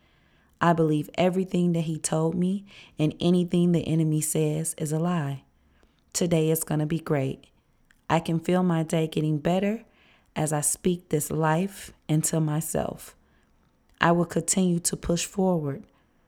I believe everything that He told me and anything the enemy says is a lie. Today is going to be great. I can feel my day getting better as I speak this life into myself. I will continue to push forward.